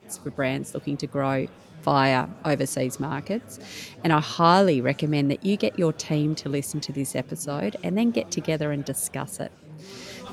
for brands looking to grow. Via overseas markets. And I highly recommend that you get your team to listen to this episode and then get together and discuss it.